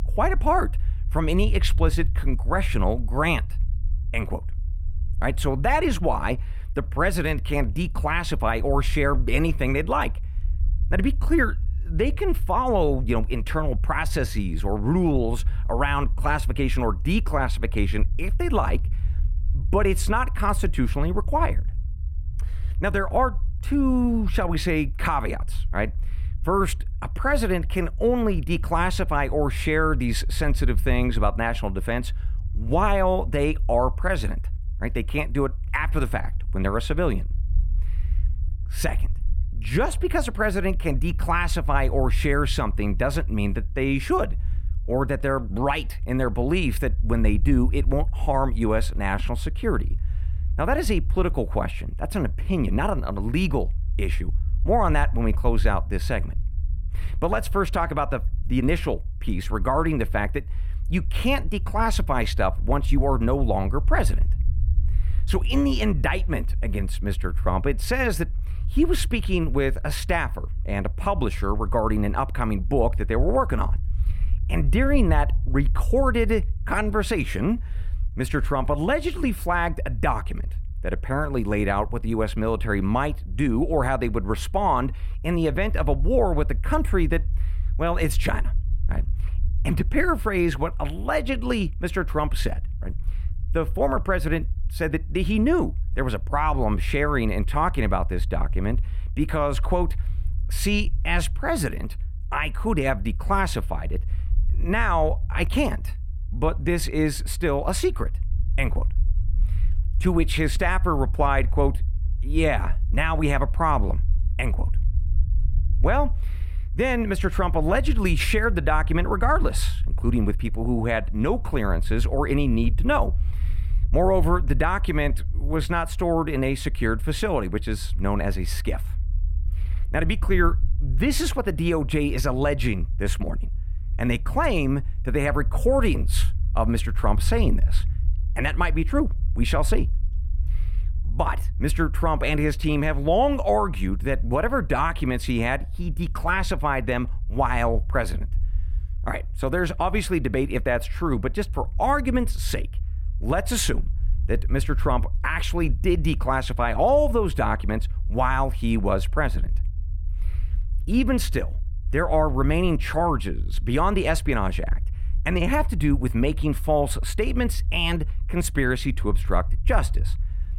quite apart from any explicit congressional grant. End quote. All right, so that is why the president can't declassify or share anything they'd like. Now, to be clear, they can follow you know internal processes or rules around classification or declassification if they would like, but it's not constitutionally required. Now there are. Two, shall we say, caveats, right? First, a president can only declassify or share these sensitive things about national defense while they are president, right? They can't do it after the fact when they're a civilian. Second, just because a president can declassify or share something doesn't mean that they should or that they're right in their belief that when they do, it won't harm U.S. national security now that is a political question that's an opinion not a an, an legal issue more on that when we close out this segment but let's first talk about the, the initial piece regarding the fact that you can't declassify stuff once you are no longer president so in the indictment against mr trump it says that he was speaking with a staffer and a publisher regarding an upcoming book that they were working on and during that recorded conversation Mr Trump allegedly flagged a document that apparently laid out what the US military might do or how they would respond in the event of a war with a country that well it's China right and to paraphrase what allegedly Mr Trump said right the former president said that he knew there was a problem sharing and talking about this document because quote see as president i could have declassified it now i can't but this is still a secret end quote to which his staffer replied quote yeah now we have a problem end quote well then mr trump allegedly shared the document regardless including with people who had no clearances or any need to know moreover the document was not stored in a secured facility which is known as a skiff now to be clear this is what the doj is alleging this morning and they claim that they have recordings of Mr. Trump saying this and that might be true we shall see but Mr. Trump and his team have long argued that whatever documents he had he declassified them while president all right so there's obviously debate if that's true but just for argument's sake let's assume that Mr. Trump actually did declassify all of those documents while he was president even still there are remaining charges beyond the espionage act and they have to do with making false statements and conspiracy to obstruct justice.